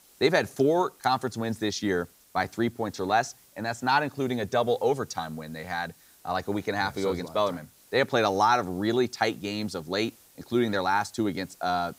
they've had four conference wins this year by three points or less and that's not including a double overtime win they had uh, like a week and a half that's ago against Bellerman. they have played a lot of really tight games of late including their last two against uh,